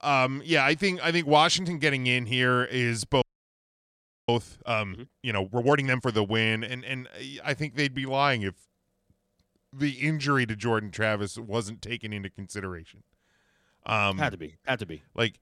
Um, yeah, I think I think Washington getting in here is both, um, mm-hmm. you know, rewarding them for the win, and and I think they'd be lying if the injury to Jordan Travis wasn't taken into consideration. Um, had to be, had to be. Like